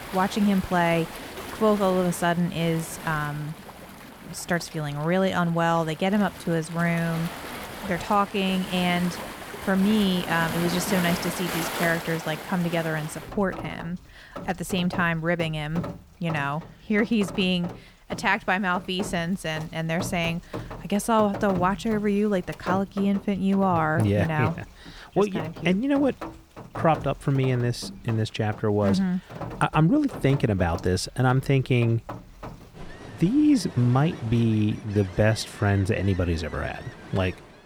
watching him play kvoth all of a sudden is um starts feeling really unwell they get him up to his room they're talking and for me um it was just so nice to see these characters like come together and support him at the same time ribbing him you know here he's being Attacked by malfeasance and, and they're saying, I guess I'll have to watch over you like the colicky infant you are. Yeah, you know, yeah. Which well, is kind yeah, of cute. And you know what cropped up for me in this in this chapter was mm-hmm. I, I'm really thinking about this and I'm thinking these might be the best friends that anybody's ever had. Like